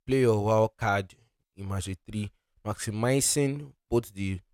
play your wild card in March day three, maximizing both the,